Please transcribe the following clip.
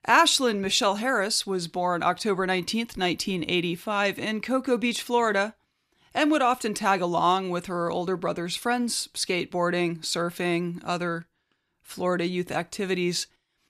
Ashlyn Michelle Harris was born October 19, 1985, in Cocoa Beach, Florida, and would often tag along with her older brother's friends skateboarding, surfing, other Florida youth activities.